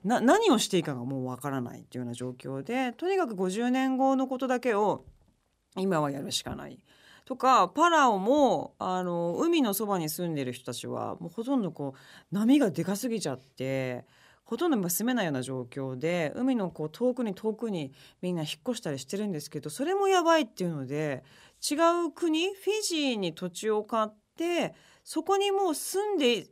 な何をしていいかがもうわからないっていうような状況でとにかく50年後のことだけを今はやるしかない。とかパラオもあの海のそばに住んでる人たちはもうほとんどこう波がでかすぎちゃって。ほとんど住めなないような状況で海のこう遠くに遠くにみんな引っ越したりしてるんですけどそれもやばいっていうので違う国フィジーに土地を買ってそこにもう住んで